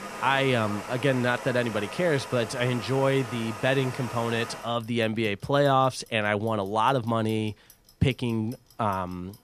I am um, again not that anybody cares, but I enjoy the betting component of the NBA playoffs and I want a lot of money picking um